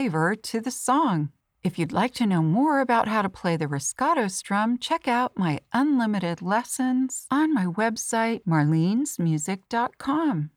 to the song. If you'd like to know more about how to play the Riscato strum, check out my unlimited lessons on my website marlenesmusic.com.